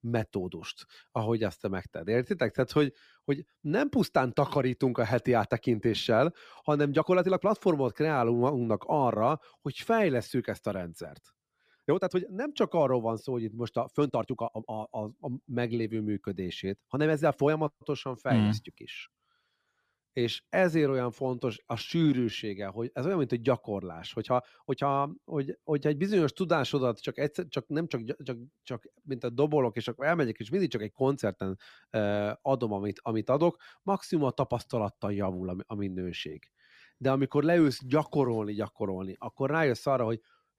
metódust, ahogy azt te megted. Értitek? Tehát, hogy, hogy, nem pusztán takarítunk a heti áttekintéssel, hanem gyakorlatilag platformot kreálunk magunknak arra, hogy fejleszünk ezt a rendszert. Jó, tehát, hogy nem csak arról van szó, hogy itt most a, föntartjuk a, a, a, a meglévő működését, hanem ezzel folyamatosan fejlesztjük is. És ezért olyan fontos a sűrűsége, hogy ez olyan, mint egy gyakorlás. Hogyha, hogyha, hogy, hogyha egy bizonyos tudásodat csak egyszer, csak nem csak, csak, csak, mint a dobolok, és akkor elmegyek, és mindig csak egy koncerten adom, amit, amit adok, maximum a tapasztalattal javul a minőség. De amikor leülsz gyakorolni, gyakorolni, akkor rájössz arra, hogy